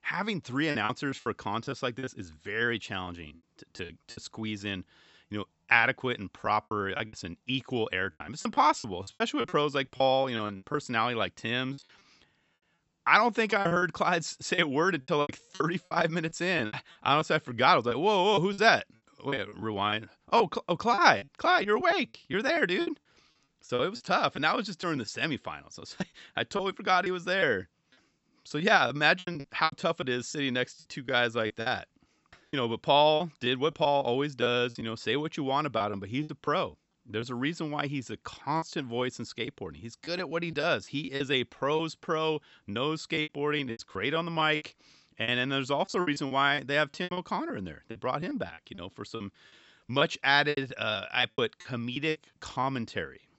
having three announcers for a contest like this is very challenging to, to, to squeeze in adequate and proper i guess an equal airtime it's impossible especially with pros like paul you know and personality like tim's i don't think i heard clyde say a word until like 35 minutes in i honestly i forgot i was like whoa whoa who's that wait rewind oh Cl- oh clyde clyde you're awake you're there dude so it was tough and that was just during the semifinals i, was like, I totally forgot he was there so yeah imagine how tough it is sitting next to two guys like that you know but paul did what paul always does you know say what you want about him but he's a pro there's a reason why he's a constant voice in skateboarding he's good at what he does he is a pros pro knows skateboarding is great on the mic and then there's also a reason why they have tim o'connor in there they brought him back you know for some much added uh, i put comedic commentary